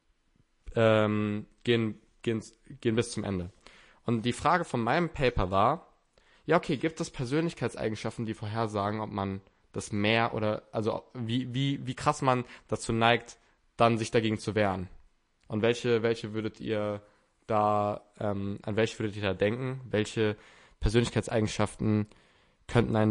gehen gehen bis zum Ende. Und die Frage von meinem Paper war, ja okay, gibt es Persönlichkeitseigenschaften, die vorhersagen, ob man das mehr oder also wie wie wie krass man dazu neigt, dann sich dagegen zu wehren? Und welche welche würdet ihr da ähm, an welche würdet ihr da denken? Welche Persönlichkeitseigenschaften könnten